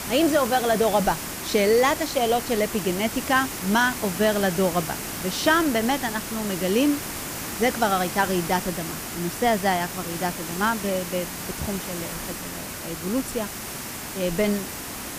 האם זה עובר לדור הבא? שאלת השאלות של אפיגנטיקה, מה עובר לדור הבא? ושם באמת אנחנו מגלים, זה כבר הייתה רעידת אדמה. הנושא הזה היה כבר רעידת אדמה בתחום של חקר האבולוציה, בין